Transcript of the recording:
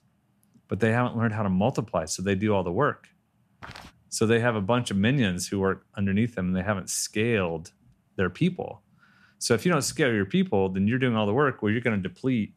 but they haven't learned how to multiply. So they do all the work. So they have a bunch of minions who work underneath them and they haven't scaled their people. So if you don't scale your people, then you're doing all the work where you're going to deplete.